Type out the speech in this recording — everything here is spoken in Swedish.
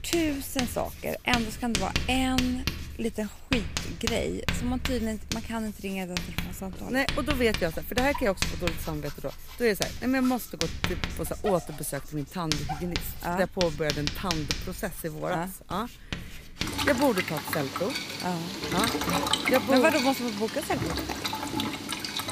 tusen saker, ändå ska det vara en, Liten skitgrej, så man, tydligen, man kan inte ringa ett telefonsamtal Nej, och då vet jag, för det här kan jag också få dåligt samvete då. Då är så här, nej då. Jag måste gå till, på återbesök till min tandhygienist. Ja. Där jag påbörjade en tandprocess i våras. Ja. Ja. Jag borde ta ett cellprov. Ja. ja. Borde... Men vadå, måste man boka cellprovet själv?